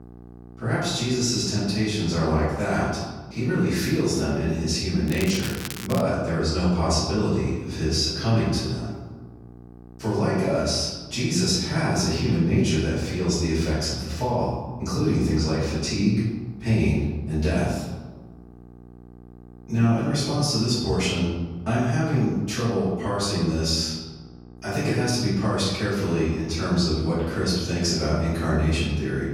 Perhaps Jesus' temptations are like that. He really feels them in his human nature, but there is no possibility of his succumbing to them. For like us, Jesus has a human nature that feels the effects of the fall, including things like fatigue, pain, and death. Now, in response to this portion, I'm having trouble parsing this. I think it has to be parsed carefully in terms of what Crisp thinks about incarnation theory.